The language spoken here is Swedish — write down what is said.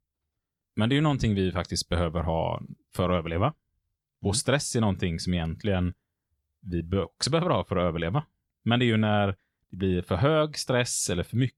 Men det är ju någonting vi faktiskt behöver ha för att överleva. Och stress är någonting som egentligen vi också behöver ha för att överleva. Men det är ju när det blir för hög stress eller för